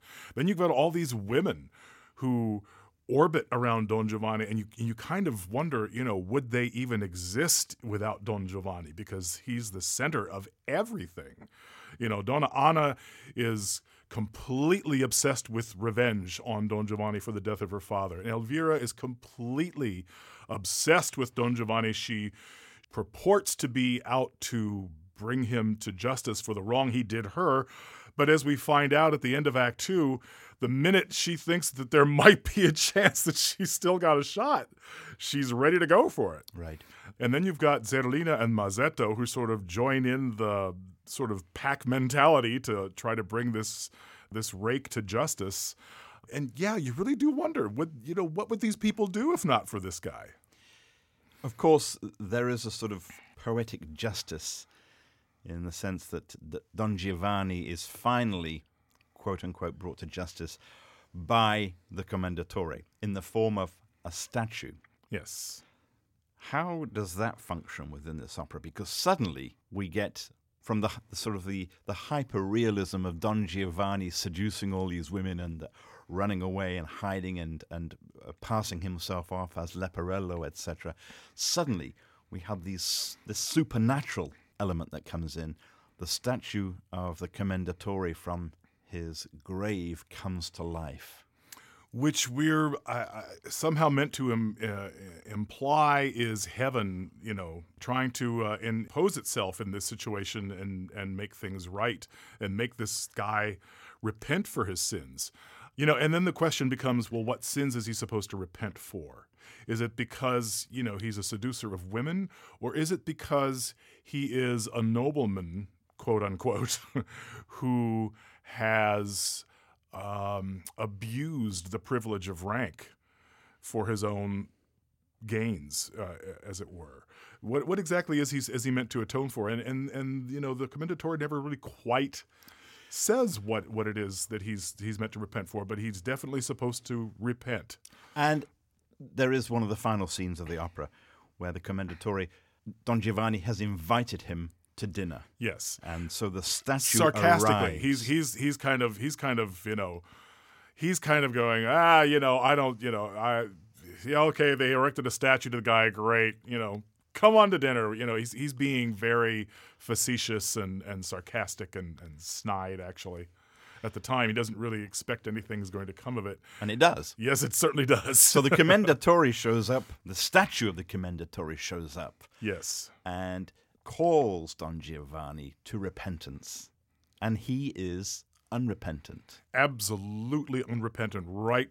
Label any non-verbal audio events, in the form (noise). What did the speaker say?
Then you've got all these women, who orbit around Don Giovanni, and you you kind of wonder, you know, would they even exist without Don Giovanni because he's the center of everything, you know. Donna Anna is Completely obsessed with revenge on Don Giovanni for the death of her father. And Elvira is completely obsessed with Don Giovanni. She purports to be out to bring him to justice for the wrong he did her. But as we find out at the end of Act Two, the minute she thinks that there might be a chance that she still got a shot, she's ready to go for it. Right. And then you've got Zerlina and Mazzetto who sort of join in the sort of pack mentality to try to bring this this rake to justice. And, yeah, you really do wonder, what, you know, what would these people do if not for this guy? Of course, there is a sort of poetic justice in the sense that, that Don Giovanni is finally, quote-unquote, brought to justice by the commendatore in the form of a statue. Yes. How does that function within this opera? Because suddenly we get from the, the, sort of the, the hyper-realism of Don Giovanni seducing all these women and running away and hiding and, and uh, passing himself off as Leporello, etc., suddenly we have these, this supernatural element that comes in. The statue of the commendatore from his grave comes to life. Which we're uh, somehow meant to Im- uh, imply is heaven, you know, trying to uh, impose itself in this situation and and make things right and make this guy repent for his sins, you know. And then the question becomes, well, what sins is he supposed to repent for? Is it because you know he's a seducer of women, or is it because he is a nobleman, quote unquote, (laughs) who has um, abused the privilege of rank for his own gains uh, as it were what, what exactly is as he, is he meant to atone for and, and and you know the commendatory never really quite says what what it is that he's he's meant to repent for but he's definitely supposed to repent and there is one of the final scenes of the opera where the commendatory don giovanni has invited him to dinner, yes. And so the statue sarcastically arrives. He's he's he's kind of he's kind of you know, he's kind of going ah you know I don't you know I yeah, okay they erected a statue to the guy great you know come on to dinner you know he's, he's being very facetious and and sarcastic and, and snide actually at the time he doesn't really expect anything's going to come of it and it does yes it certainly does so the commendatory (laughs) shows up the statue of the commendatory shows up yes and. Calls Don Giovanni to repentance and he is unrepentant. Absolutely unrepentant, right